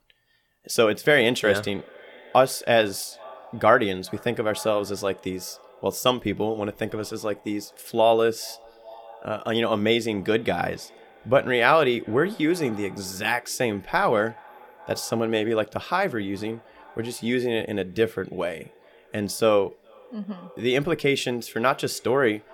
So it's very interesting. Yeah. Us as guardians, we think of ourselves as like these. Well, some people want to think of us as like these flawless, uh, you know, amazing good guys. But in reality, we're using the exact same power that someone maybe like the hive are using. We're just using it in a different way. And so mm-hmm. the implications for not just story,